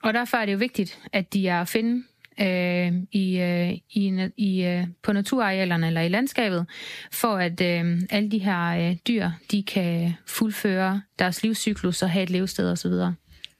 og derfor er det jo vigtigt, at de er at finde. I, i, i på naturarealerne eller i landskabet for at, at alle de her dyr de kan fuldføre deres livscyklus og have et levested og